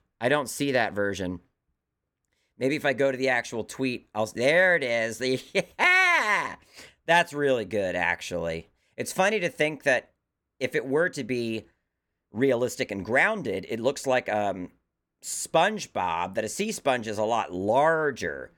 I don't see that version. Maybe if I go to the actual tweet, I'll There it is. yeah! That's really good actually. It's funny to think that if it were to be realistic and grounded, it looks like um SpongeBob that a sea sponge is a lot larger